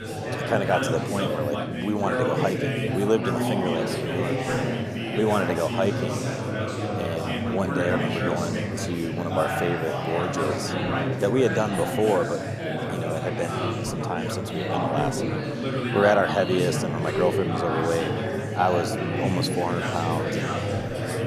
I kind of got to the point where like we wanted to go hiking. you know, we lived in the finger lakes of New York. We wanted to go hiking, and one day I remember going to one of our favorite gorges that we had done before, but you know it had been some time since we had done it last, and we were at our heaviest and my girlfriend was overweight. I was almost 400 pounds, and